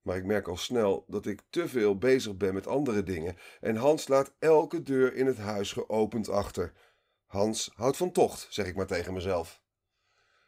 Maar ik merk al snel dat ik te veel bezig ben met andere dingen en Hans laat elke deur in het huis geopend achter. Hans houdt van tocht, zeg ik maar tegen mezelf.